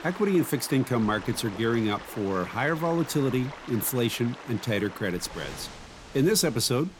equity and fixed income markets are gearing up for higher volatility, inflation, and tighter credit spreads. In this episode,